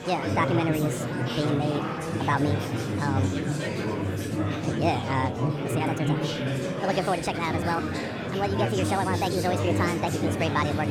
yeah, a documentary is being made about me um yeah uh we'll see how that turns out we're looking forward to checking that out as well i'm letting you get to your show i want to thank you as always for your time thank you for this great body of work